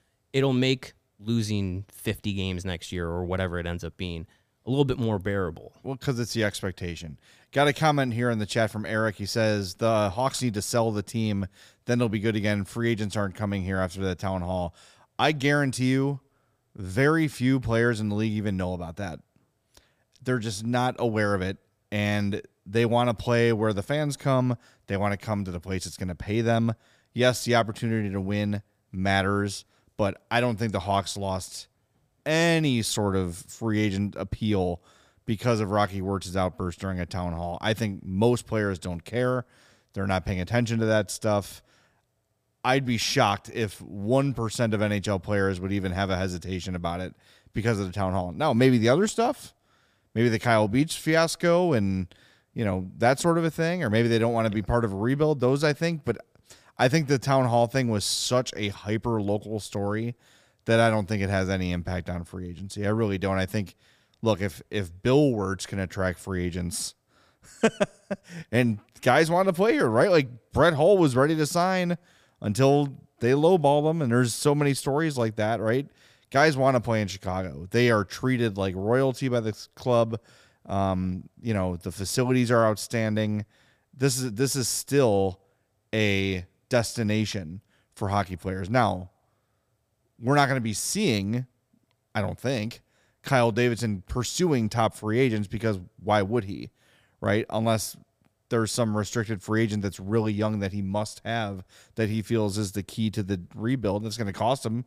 it'll make Losing 50 games next year, or whatever it ends up being, a little bit more bearable. Well, because it's the expectation. Got a comment here in the chat from Eric. He says the Hawks need to sell the team, then they'll be good again. Free agents aren't coming here after the town hall. I guarantee you, very few players in the league even know about that. They're just not aware of it, and they want to play where the fans come, they want to come to the place that's going to pay them. Yes, the opportunity to win matters but i don't think the hawks lost any sort of free agent appeal because of rocky Wirtz's outburst during a town hall i think most players don't care they're not paying attention to that stuff i'd be shocked if 1% of nhl players would even have a hesitation about it because of the town hall now maybe the other stuff maybe the kyle beach fiasco and you know that sort of a thing or maybe they don't want to be part of a rebuild those i think but I think the town hall thing was such a hyper local story that I don't think it has any impact on free agency. I really don't. I think, look, if if Bill Words can attract free agents and guys want to play here, right? Like Brett Hull was ready to sign until they lowballed them, and there's so many stories like that, right? Guys want to play in Chicago. They are treated like royalty by this club. Um, you know, the facilities are outstanding. This is this is still a destination for hockey players now we're not going to be seeing I don't think Kyle Davidson pursuing top free agents because why would he right unless there's some restricted free agent that's really young that he must have that he feels is the key to the rebuild and it's going to cost him